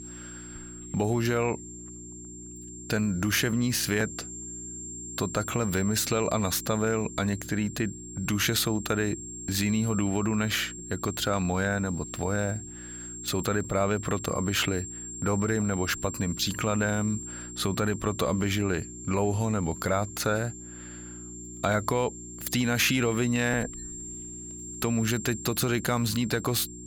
Bohužel ten duševní svět to takhle vymyslel a nastavil a některé ty duše jsou tady z jiného důvodu, než jako třeba moje nebo tvoje. Jsou tady právě proto, aby šli dobrým nebo špatným příkladem. Jsou tady proto, aby žili dlouho nebo krátce. A jako v té naší rovině to může teď to, co říkám, znít jako